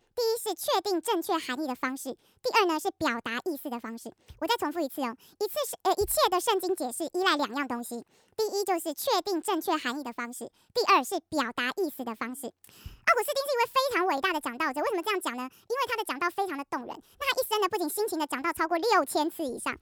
：第一是确定正确含义的方式；第二呢是表达意思的方式。我再重复一次哦，一次是呃一切的圣经解释依赖两样东西。第一就是确定正确含义的方式，第二是表达意思的方式。奥古斯丁是一位非常伟大的讲道者，为什么这样讲呢？因为他的讲道非常的动人。那他一生呢，不仅辛勤的讲道超过六千次以上